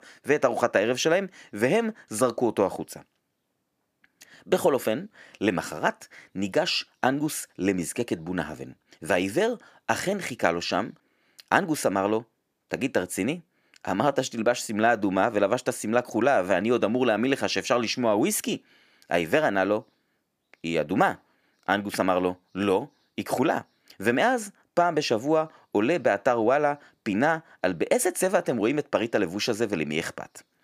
ואת ארוחת הערב שלהם, והם זרקו אותו החוצה. בכל אופן, למחרת ניגש אנגוס למזקקת בונהוון. והעיוור אכן חיכה לו שם. אנגוס אמר לו, תגיד ת'רציני, אמרת שתלבש שמלה אדומה ולבשת שמלה כחולה ואני עוד אמור להאמין לך שאפשר לשמוע וויסקי. העיוור ענה לו, היא אדומה. אנגוס אמר לו, לא, היא כחולה. ומאז, פעם בשבוע עולה באתר וואלה פינה על באיזה צבע אתם רואים את פריט הלבוש הזה ולמי אכפת.